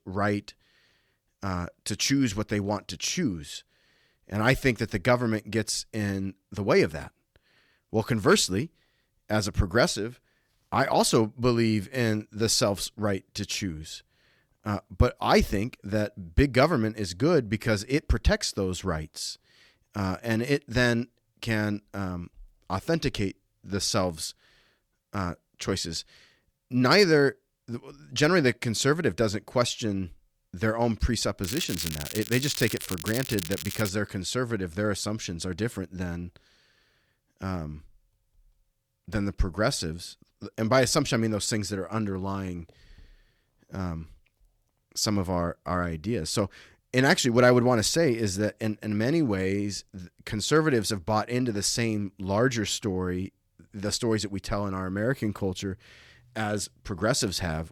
right uh, to choose what they want to choose. And I think that the government gets in the way of that. Well, conversely, as a progressive, I also believe in the self's right to choose. Uh, but I think that big government is good because it protects those rights uh, and it then can um, authenticate the self's uh, choices. Neither, generally, the conservative doesn't question their own presuppositions in that. It, they just take it for granted that because they're conservative, their assumptions are different than. Um, than the progressives and by assumption, I mean those things that are underlying um, some of our, our ideas. So, and actually what I would want to say is that in, in many ways, conservatives have bought into the same larger story, the stories that we tell in our American culture as progressives have,